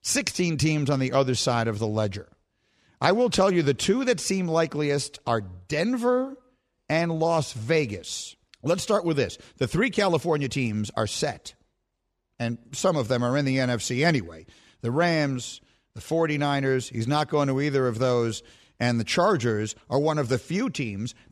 16 teams on the other side of the ledger. I will tell you the two that seem likeliest are Denver and Las Vegas. Let's start with this. The three California teams are set, and some of them are in the NFC anyway. The Rams, the 49ers, he's not going to either of those. And the Chargers are one of the few teams